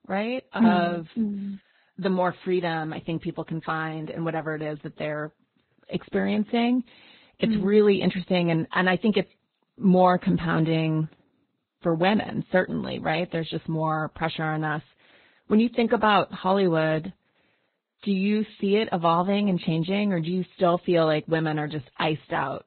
right of mm-hmm. the more freedom i think people can find and whatever it is that they're experiencing it's mm. really interesting and, and i think it's more compounding for women certainly right there's just more pressure on us when you think about hollywood do you see it evolving and changing or do you still feel like women are just iced out